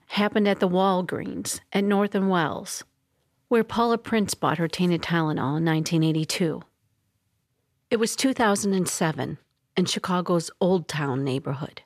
happened at the Walgreens at Northern Wells, where Paula Prince bought her tainted Tylenol in 1982. It was 2007 in Chicago's Old Town neighborhood.